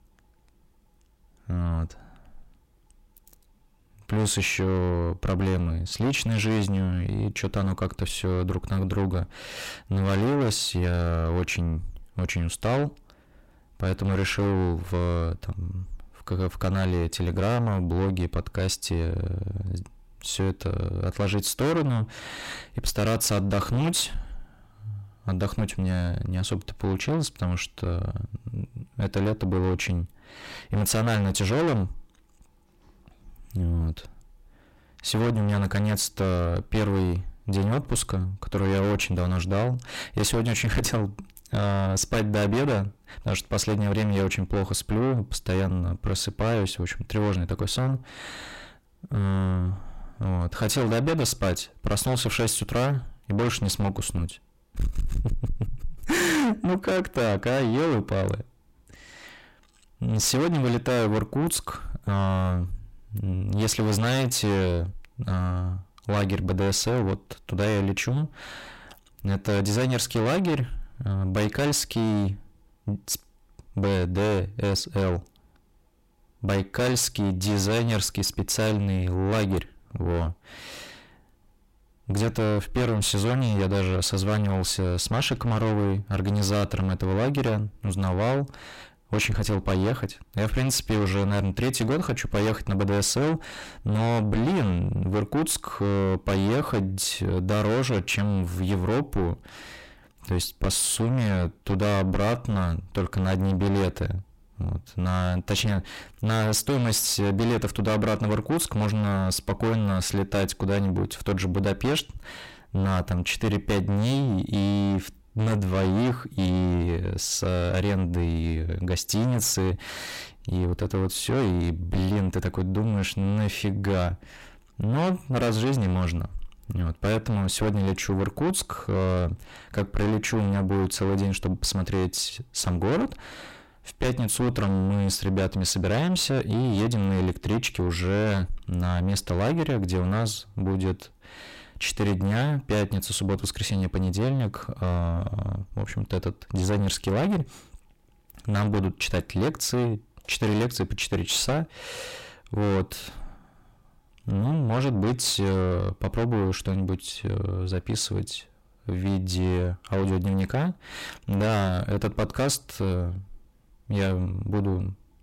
Плюс еще проблемы с личной жизнью. И что-то оно как-то все друг на друга навалилось. Я очень-очень устал, поэтому решил в в канале Телеграма, блоге, подкасте. Все это отложить в сторону и постараться отдохнуть. Отдохнуть мне не особо-то получилось, потому что это лето было очень эмоционально тяжелым. Вот. Сегодня у меня наконец-то первый день отпуска, который я очень давно ждал. Я сегодня очень хотел э, спать до обеда, потому что в последнее время я очень плохо сплю, постоянно просыпаюсь, в общем, тревожный такой сон. Вот. Хотел до обеда спать, проснулся в 6 утра и больше не смог уснуть. Ну как так, а? и палы Сегодня вылетаю в Иркутск. Если вы знаете лагерь БДСЛ, вот туда я лечу. Это дизайнерский лагерь Байкальский БДСЛ. Байкальский дизайнерский специальный лагерь. Во. Где-то в первом сезоне я даже созванивался с Машей Комаровой, организатором этого лагеря, узнавал. Очень хотел поехать. Я, в принципе, уже, наверное, третий год хочу поехать на БДСЛ, но, блин, в Иркутск поехать дороже, чем в Европу. То есть, по сумме, туда-обратно, только на одни билеты. Вот, на, точнее, на стоимость билетов туда-обратно в Иркутск можно спокойно слетать куда-нибудь в тот же Будапешт на там, 4-5 дней и на двоих, и с арендой гостиницы. И вот это вот все. И, блин, ты такой думаешь, нафига? Но раз в жизни можно. Вот, поэтому сегодня лечу в Иркутск. Как прилечу, у меня будет целый день, чтобы посмотреть сам город. В пятницу утром мы с ребятами собираемся и едем на электричке уже на место лагеря, где у нас будет 4 дня, пятница, суббота, воскресенье, понедельник. В общем-то, этот дизайнерский лагерь. Нам будут читать лекции, 4 лекции по 4 часа. Вот. Ну, может быть, попробую что-нибудь записывать в виде аудиодневника. Да, этот подкаст, я буду